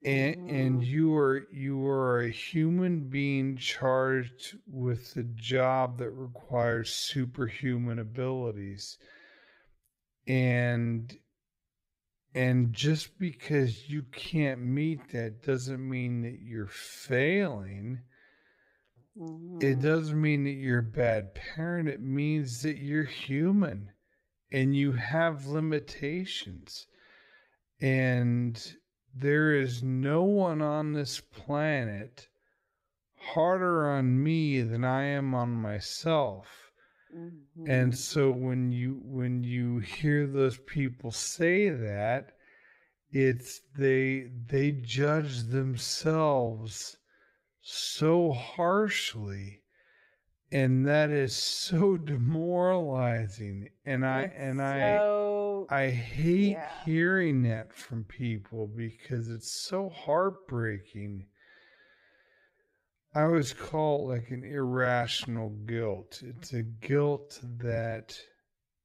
and, and you are you are a human being charged with a job that requires superhuman abilities and and just because you can't meet that doesn't mean that you're failing. Mm-hmm. it doesn't mean that you're a bad parent. It means that you're human and you have limitations. And there is no one on this planet harder on me than I am on myself. Mm-hmm. And so when you when you hear those people say that, it's they they judge themselves so harshly and that is so demoralizing and it's I and so, I I hate yeah. hearing that from people because it's so heartbreaking. I always call it like an irrational guilt. It's a guilt that,